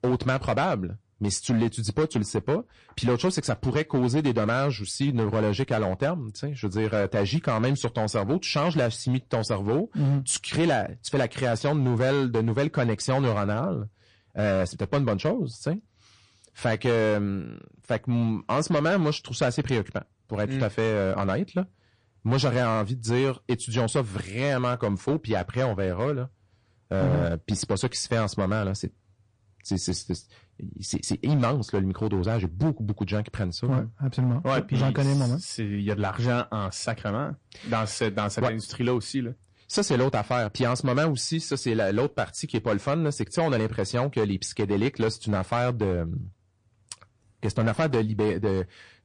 hautement probable, mais si tu ne l'étudies pas, tu ne le sais pas. Puis l'autre chose, c'est que ça pourrait causer des dommages aussi neurologiques à long terme. Je veux dire, tu agis quand même sur ton cerveau, tu changes la chimie de ton cerveau, mm-hmm. tu, crées la, tu fais la création de nouvelles, de nouvelles connexions neuronales. Euh, Ce n'est peut-être pas une bonne chose, tu sais. Fait que, fait que, en ce moment, moi, je trouve ça assez préoccupant, pour être mmh. tout à fait honnête. Euh, moi, j'aurais envie de dire, étudions ça vraiment comme faux, puis après, on verra. Là. Euh, mmh. Puis, c'est pas ça qui se fait en ce moment. là. C'est C'est, c'est, c'est, c'est, c'est immense, là, le micro-dosage. Il y a beaucoup, beaucoup de gens qui prennent ça. Oui, absolument. Ouais, J'en puis c'est, connais Il y a de l'argent en sacrement dans, ce, dans cette ouais. industrie-là aussi. Là. Ça, c'est l'autre affaire. Puis, en ce moment aussi, ça, c'est la, l'autre partie qui est pas le fun. Là. C'est que, tu sais, on a l'impression que les psychédéliques, là, c'est une affaire de. Que c'est une affaire de, libé- de, de, de,